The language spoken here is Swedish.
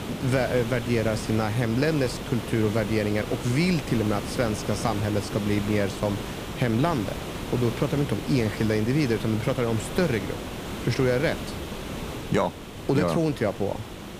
vä- värderar sina hemländers kultur och värderingar och vill till och med att svenska samhället ska bli mer som hemlandet. Och då pratar vi inte om enskilda individer utan då pratar om större grupp. Förstår jag rätt? Ja. Och det ja. tror inte jag på.